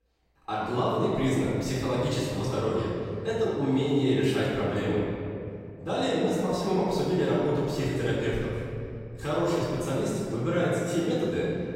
А главный признак психологического здоровья – это умение решать проблемы. Далее мы с Максимом обсудили работу психотерапевтов. Хороший специалист выбирает те методы,